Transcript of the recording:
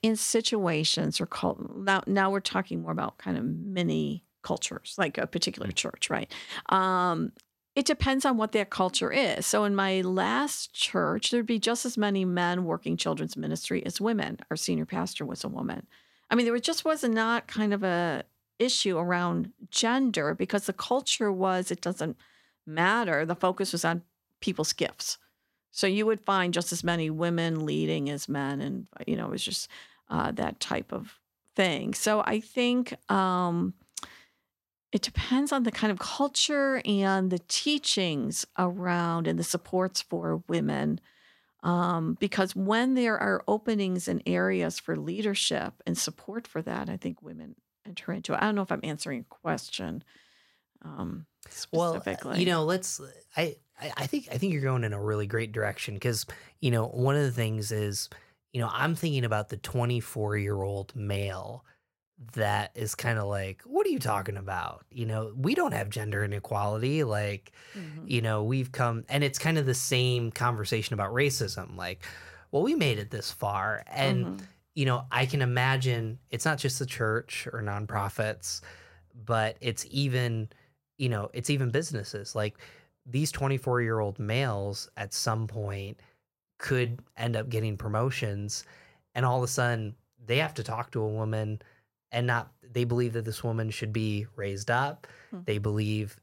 in situations or cult, now, now we're talking more about kind of mini cultures, like a particular church. Right? Um, it depends on what that culture is. So, in my last church, there'd be just as many men working children's ministry as women. Our senior pastor was a woman. I mean, there just was not kind of a issue around gender because the culture was it doesn't matter. The focus was on people's gifts. So you would find just as many women leading as men, and you know, it was just uh, that type of thing. So I think um, it depends on the kind of culture and the teachings around and the supports for women. Um, because when there are openings and areas for leadership and support for that, I think women enter into. It. I don't know if I'm answering a question. Um, specifically. Well, you know, let's. I I think I think you're going in a really great direction because you know one of the things is you know I'm thinking about the 24 year old male. That is kind of like, what are you talking about? You know, we don't have gender inequality. Like, mm-hmm. you know, we've come, and it's kind of the same conversation about racism. Like, well, we made it this far. And, mm-hmm. you know, I can imagine it's not just the church or nonprofits, but it's even, you know, it's even businesses. Like these 24 year old males at some point could end up getting promotions. And all of a sudden they have to talk to a woman. And not, they believe that this woman should be raised up. Hmm. They believe,